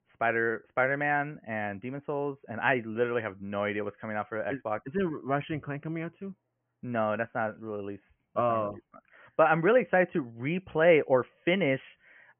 Spider Spider Man and Demon Souls. And I literally have no idea what's coming out for is, Xbox. Is it Russian Clan coming out too? no that's not really, that's oh. not really fun. but i'm really excited to replay or finish